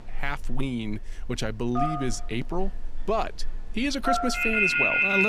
wean which I believe is April, but he is a Christmas fan as well. well